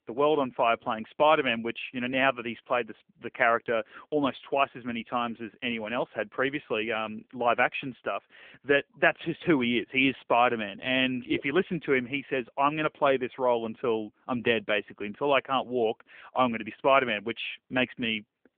the world on fire playing Spider Man, which, you know, now that he's played this, the character almost twice as many times as anyone else had previously, Um, live action stuff, that that's just who he is. He is Spider Man. And if you listen to him, he says, I'm going to play this role until I'm dead, basically. Until I can't walk, I'm going to be Spider Man, which makes me